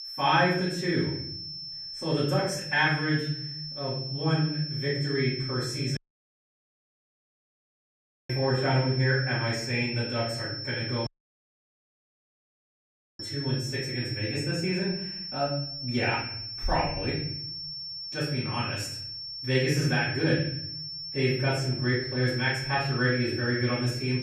five to two so the Ducks average of uh, one victory per season foreshadowing here am I saying the Ducks are gonna go two and six against Vegas this season uh yeah probably just being honest Vegas is that good they've got some great players Max Pacioretty is very good on this team